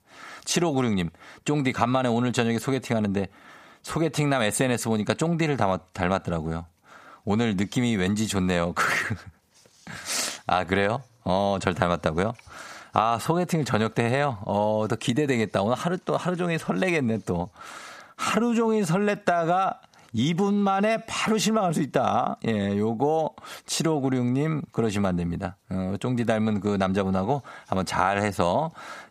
7596 님. 쫑디 간만에 오늘 저녁에 소개팅하는데, 소개팅 하는데 소개팅남 SNS 보니까 쫑디를 닮았 았더라고요 오늘 느낌이 왠지 좋네요. 아, 그래요? 어, 절 닮았다고요? 아, 소개팅을 저녁 때 해요? 어, 더 기대되겠다. 오늘 하루 또 하루 종일 설레겠네 또. 하루 종일 설렜다가 2분 만에 바로 실망할수 있다. 예, 요거 7596님 그러시면 안 됩니다. 어, 디 닮은 그 남자분하고 한번 잘해서